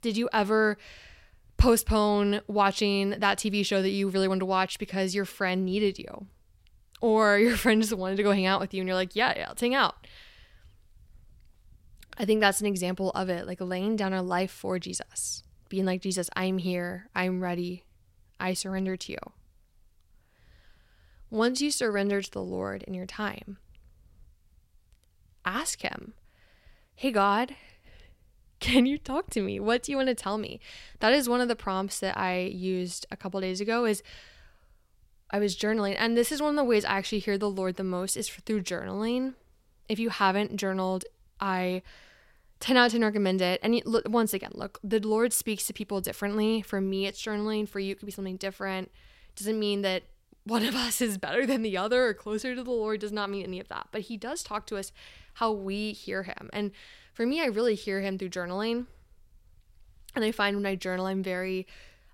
Did you ever postpone watching that TV show that you really wanted to watch because your friend needed you? Or your friend just wanted to go hang out with you and you're like, yeah, yeah, let's hang out. I think that's an example of it, like laying down our life for Jesus. Being like, Jesus, I'm here. I'm ready. I surrender to you. Once you surrender to the Lord in your time, ask him, hey God, can you talk to me? What do you want to tell me? That is one of the prompts that I used a couple days ago is, I was journaling, and this is one of the ways I actually hear the Lord the most is for, through journaling. If you haven't journaled, I ten out ten recommend it. And you, look, once again, look, the Lord speaks to people differently. For me, it's journaling. For you, it could be something different. Doesn't mean that one of us is better than the other or closer to the Lord. Does not mean any of that. But He does talk to us how we hear Him, and for me, I really hear Him through journaling. And I find when I journal, I'm very